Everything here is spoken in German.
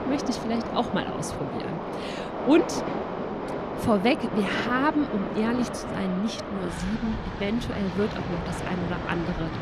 möchte ich vielleicht auch mal ausprobieren. Und Vorweg, wir haben, um ehrlich zu sein, nicht nur sieben. Eventuell wird auch noch das ein oder andere